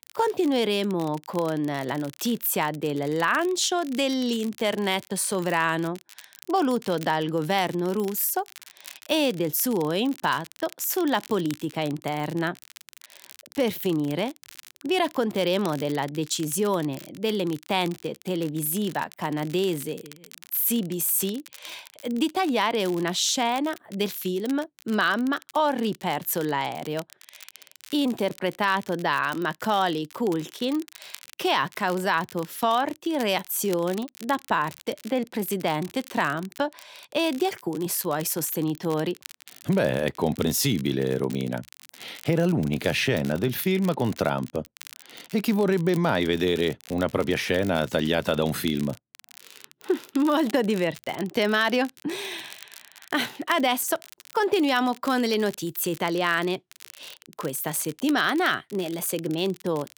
continueremo con la notizia del lancio dell'internet sovrano, voluto dal governo russo, e del suo impatto sulla politica interna. Per finire, vi racconteremo della decisione dell'emittente televisiva canadese CBC di tagliare una scena del film Mamma ho riperso l'aereo, interpretato da Macaulay Culkin, che ha causato forti reazioni da parte del presidente Trump e di alcuni suoi sostenitori. Beh, è comprensibile, Romina. Era l'unica scena del film con Trump. E chi vorrebbe mai vedere una propria scena tagliata da un film? Molto divertente, Mario. Adesso continuiamo con le notizie italiane. Questa settimana, nel segmento